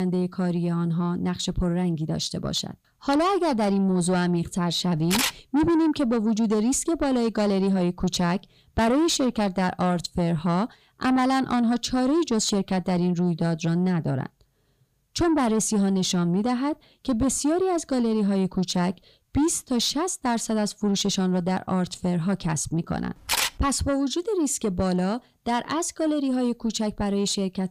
کاری آنها نقش پررنگی داشته باشد. حالا اگر در این موضوع عمیق شویم، می بینیم که با وجود ریسک بالای گالری های کوچک برای شرکت در آرت فرها، عملا آنها چاره جز شرکت در این رویداد را ندارند. چون بررسی ها نشان می که بسیاری از گالری های کوچک 20 تا 60 درصد از فروششان را در آرت فرها کسب می کنند. پس با وجود ریسک بالا در از گالری های کوچک برای شرکت